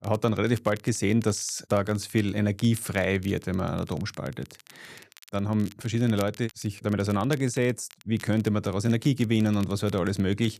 hat dann relativ bald gesehen, dass da ganz viel Energie frei wird, wenn man ein Atom spaltet. Dann haben verschiedene Leute sich damit auseinandergesetzt, wie könnte man daraus Energie gewinnen und was wäre da alles möglich.